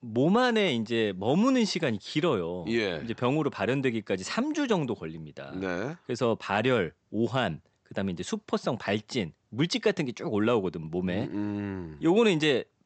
안에 이제 머무는 시간이 길어요. 예. 이제 병으로 발현되기까지 3주 정도 걸립니다. 네. 그래서 발열, 오한, 그 다음에 이제 수포성 발진, 물집 같은 게쭉 올라오거든, 몸에. 음. 요거는 음. 이제